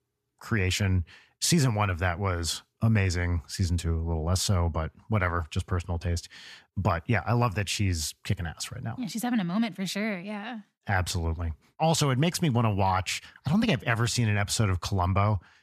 creation. Season one of that was. Amazing season two, a little less so, but whatever, just personal taste. But yeah, I love that she's kicking ass right now. Yeah, she's having a moment for sure. Yeah. Absolutely. Also, it makes me want to watch. I don't think I've ever seen an episode of Columbo,